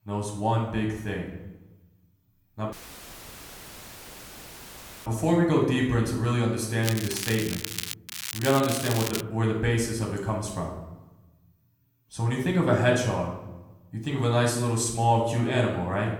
knows one big thing. Now, before we go deeper into really understanding this statement, we gotta understand what the, where the basis of it comes from. So, when you think of a hedgehog, you think of a nice little small cute animal, right?